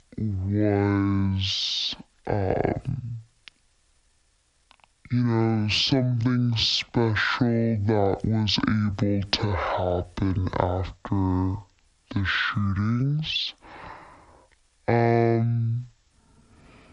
was, um, you know, something special that was able to happen after the shootings. Um,